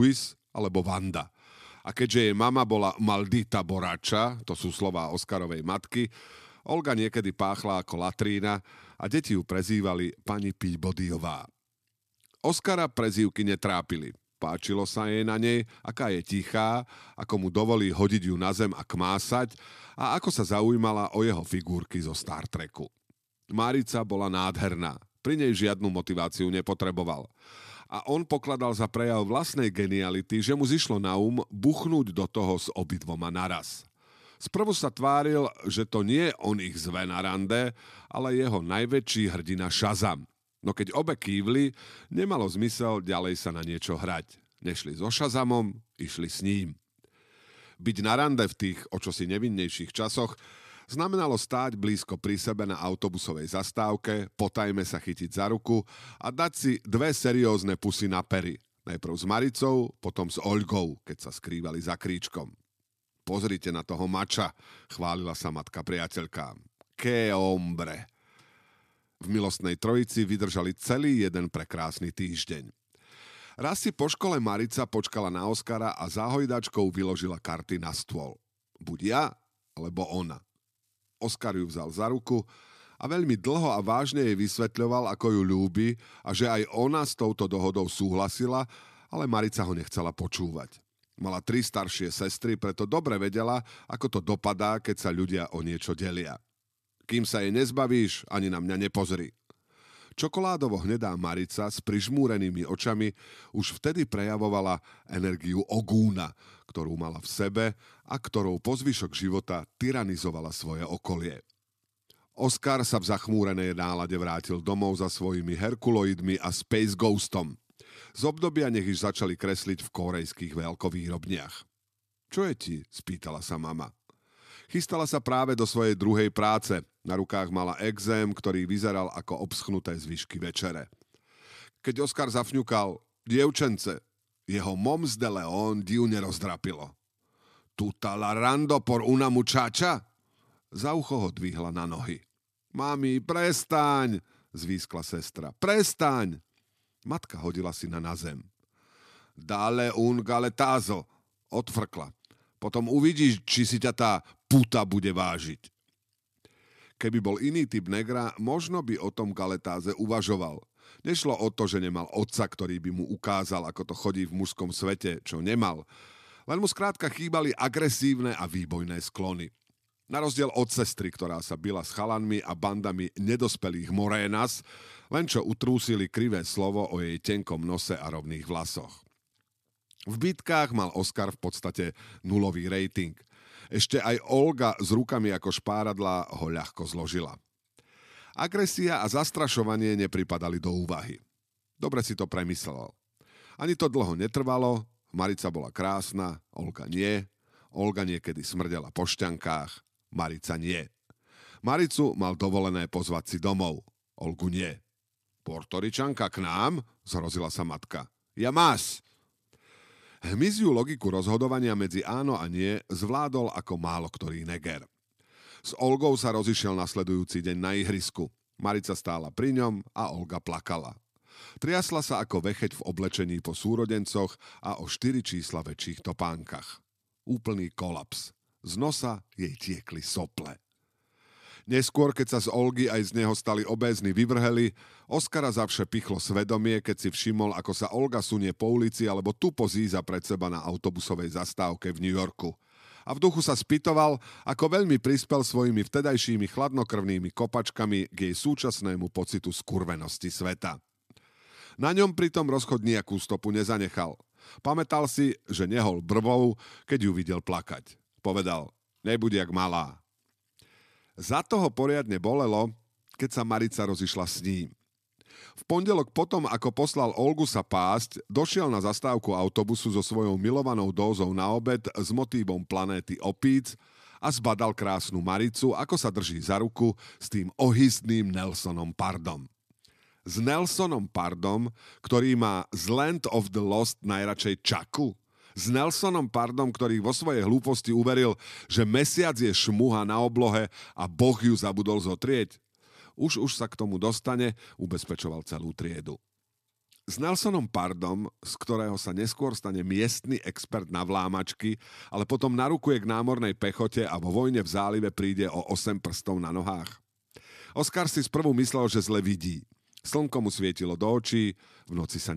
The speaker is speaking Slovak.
alebo Vanda. A keďže jej mama bola Maldita Borača, to sú slova Oskarovej matky, Olga niekedy páchla ako latrína a deti ju prezývali pani Píbodyová. Oskara prezývky netrápili. Páčilo sa jej na nej, aká je tichá, ako mu dovolí hodiť ju na zem a kmásať a ako sa zaujímala o jeho figurky zo Star Treku. Marica bola nádherná. Pri nej žiadnu motiváciu nepotreboval. A on pokladal za prejav vlastnej geniality, že mu zišlo na um buchnúť do toho s obidvoma naraz. Sprvu sa tváril, že to nie on ich zve na rande, ale jeho najväčší hrdina Shazam. No keď obe kývli, nemalo zmysel ďalej sa na niečo hrať. Nešli so Shazamom, išli s ním. Byť na rande v tých očosi nevinnejších časoch znamenalo stáť blízko pri sebe na autobusovej zastávke, potajme sa chytiť za ruku a dať si dve seriózne pusy na pery. Najprv s Maricou, potom s Olgou, keď sa skrývali za kríčkom. Pozrite na toho mača, chválila sa matka priateľka. Ke ombre. V milostnej trojici vydržali celý jeden prekrásny týždeň. Raz si po škole Marica počkala na Oskara a záhojdačkou vyložila karty na stôl. Buď ja, alebo ona, Oskar ju vzal za ruku a veľmi dlho a vážne jej vysvetľoval, ako ju ľúbi a že aj ona s touto dohodou súhlasila, ale Marica ho nechcela počúvať. Mala tri staršie sestry, preto dobre vedela, ako to dopadá, keď sa ľudia o niečo delia. Kým sa jej nezbavíš, ani na mňa nepozri, Čokoládovo hnedá Marica s prižmúrenými očami už vtedy prejavovala energiu ogúna, ktorú mala v sebe a ktorou po zvyšok života tyranizovala svoje okolie. Oscar sa v zachmúrenej nálade vrátil domov za svojimi Herkuloidmi a Space Ghostom. Z obdobia nech ich začali kresliť v korejských veľkovýrobniach. Čo je ti? spýtala sa mama. Chystala sa práve do svojej druhej práce – na rukách mala exém, ktorý vyzeral ako obschnuté zvyšky večere. Keď Oskar zafňukal, dievčence, jeho moms de Leon divne rozdrapilo. nerozdrapilo. Tutala rando por una mučača? Za ucho ho dvihla na nohy. Mami, prestaň, zvýskla sestra. Prestaň! Matka hodila si na zem. Dale un galetazo, otvrkla. Potom uvidíš, či si ťa tá puta bude vážiť. Keby bol iný typ negra, možno by o tom galetáze uvažoval. Nešlo o to, že nemal otca, ktorý by mu ukázal, ako to chodí v mužskom svete, čo nemal. Len mu skrátka chýbali agresívne a výbojné sklony. Na rozdiel od sestry, ktorá sa byla s chalanmi a bandami nedospelých Morenas, len čo utrúsili krivé slovo o jej tenkom nose a rovných vlasoch. V bitkách mal Oscar v podstate nulový rating. Ešte aj Olga s rukami ako špáradla ho ľahko zložila. Agresia a zastrašovanie nepripadali do úvahy. Dobre si to premyslel. Ani to dlho netrvalo. Marica bola krásna, Olga nie. Olga niekedy smrdela po šťankách, Marica nie. Maricu mal dovolené pozvať si domov, Olgu nie. Portoričanka k nám? Zrozila sa matka. Ja máš! Hmyziu logiku rozhodovania medzi áno a nie zvládol ako málo ktorý neger. S Olgou sa rozišiel nasledujúci deň na ihrisku. Marica stála pri ňom a Olga plakala. Triasla sa ako vecheť v oblečení po súrodencoch a o štyri čísla väčších topánkach. Úplný kolaps. Z nosa jej tiekli sople. Neskôr, keď sa z Olgy aj z neho stali obézni vyvrheli, Oskara za pichlo svedomie, keď si všimol, ako sa Olga sunie po ulici alebo tu pozíza pred seba na autobusovej zastávke v New Yorku. A v duchu sa spýtoval, ako veľmi prispel svojimi vtedajšími chladnokrvnými kopačkami k jej súčasnému pocitu skurvenosti sveta. Na ňom pritom rozchod nejakú stopu nezanechal. Pamätal si, že nehol brvou, keď ju videl plakať. Povedal, nebude jak malá, za toho poriadne bolelo, keď sa Marica rozišla s ním. V pondelok potom, ako poslal Olgu sa pásť, došiel na zastávku autobusu so svojou milovanou dózou na obed s motívom planéty Opíc a zbadal krásnu Maricu, ako sa drží za ruku s tým ohystným Nelsonom Pardom. S Nelsonom Pardom, ktorý má z Land of the Lost najradšej čaku, s Nelsonom Pardom, ktorý vo svojej hlúposti uveril, že mesiac je šmuha na oblohe a Boh ju zabudol zotrieť. Už už sa k tomu dostane, ubezpečoval celú triedu. S Nelsonom Pardom, z ktorého sa neskôr stane miestny expert na vlámačky, ale potom narukuje k námornej pechote a vo vojne v zálive príde o 8 prstov na nohách. Oskar si sprvu myslel, že zle vidí. Slnko mu svietilo do očí, v noci sa